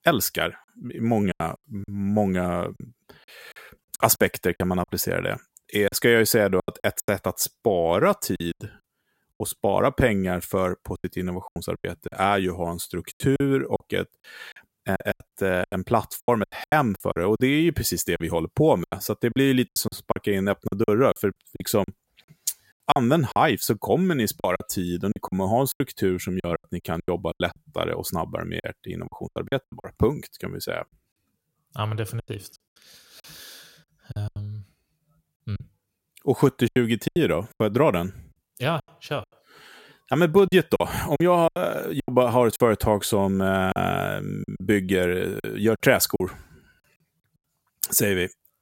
älskar, många många aspekter kan man applicera det, är, ska jag ju säga då att ett sätt att spara tid och spara pengar för, på sitt innovationsarbete är ju att ha en struktur och ett ett, en plattform, ett hem för det. Och det är ju precis det vi håller på med. Så att det blir lite som sparka in öppna dörrar. för liksom, Använd Hive så kommer ni spara tid och ni kommer ha en struktur som gör att ni kan jobba lättare och snabbare med ert innovationsarbete. bara, Punkt, kan vi säga. Ja, men definitivt. Um, mm. Och 70-20-10 då? Får jag dra den? Ja, kör. Sure. Ja, med budget då. Om jag jobbar, har ett företag som eh, bygger, gör träskor, säger vi.